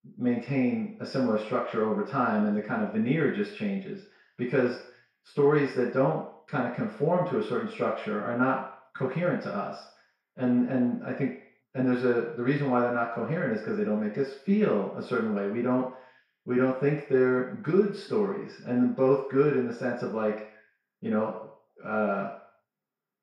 maintain a similar structure over time, and the kind of veneer just changes because stories that don't kind of conform to a certain structure are not coherent to us, and and I think and there's a the reason why they're not coherent is cuz they don't make us feel a certain way. We don't we don't think they're good stories and both good in the sense of like you know uh